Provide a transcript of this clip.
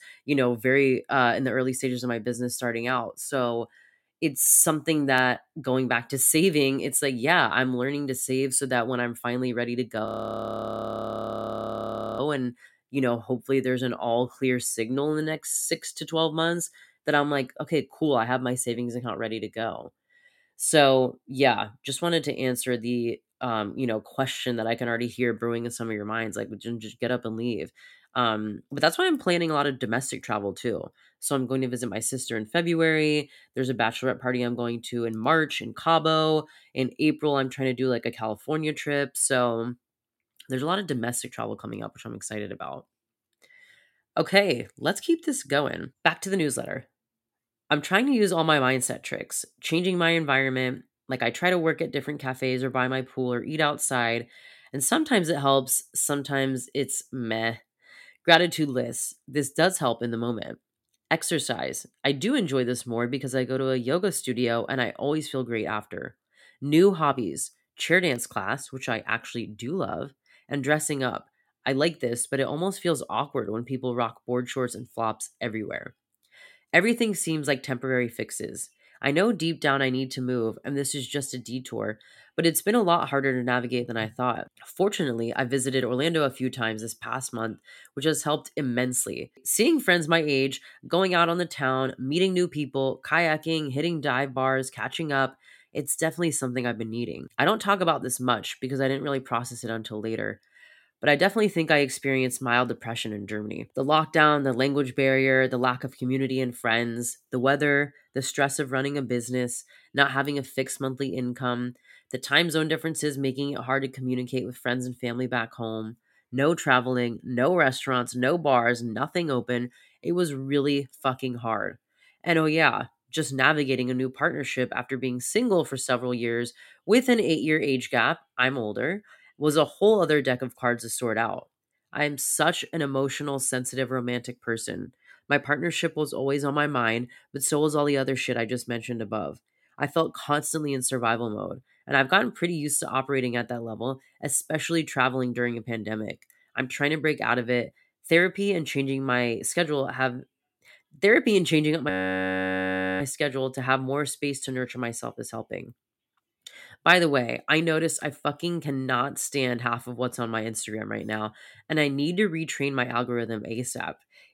you know, very uh, in the early stages of my business starting out. So it's something that going back to saving, it's like, yeah, I'm learning to save so that when I'm finally ready to go and, you know, hopefully there's an all clear signal in the next six to 12 months that I'm like, okay, cool. I have my savings account ready to go. So yeah, just wanted to answer the um you know question that i can already hear brewing in some of your minds like would well, you just get up and leave um but that's why i'm planning a lot of domestic travel too so i'm going to visit my sister in february there's a bachelorette party i'm going to in march in cabo in april i'm trying to do like a california trip so there's a lot of domestic travel coming up which i'm excited about okay let's keep this going back to the newsletter i'm trying to use all my mindset tricks changing my environment like I try to work at different cafes or by my pool or eat outside. And sometimes it helps, sometimes it's meh. Gratitude list. This does help in the moment. Exercise. I do enjoy this more because I go to a yoga studio and I always feel great after. New hobbies, chair dance class, which I actually do love. And dressing up. I like this, but it almost feels awkward when people rock board shorts and flops everywhere. Everything seems like temporary fixes. I know deep down I need to move, and this is just a detour, but it's been a lot harder to navigate than I thought. Fortunately, I visited Orlando a few times this past month, which has helped immensely. Seeing friends my age, going out on the town, meeting new people, kayaking, hitting dive bars, catching up, it's definitely something I've been needing. I don't talk about this much because I didn't really process it until later. But I definitely think I experienced mild depression in Germany. The lockdown, the language barrier, the lack of community and friends, the weather, the stress of running a business, not having a fixed monthly income, the time zone differences making it hard to communicate with friends and family back home, no traveling, no restaurants, no bars, nothing open. It was really fucking hard. And oh, yeah, just navigating a new partnership after being single for several years with an eight year age gap. I'm older was a whole other deck of cards to sort out i am such an emotional sensitive romantic person my partnership was always on my mind but so was all the other shit i just mentioned above i felt constantly in survival mode and i've gotten pretty used to operating at that level especially traveling during a pandemic i'm trying to break out of it therapy and changing my schedule have therapy and changing up my schedule to have more space to nurture myself is helping by the way, I notice I fucking cannot stand half of what's on my Instagram right now, and I need to retrain my algorithm ASAP.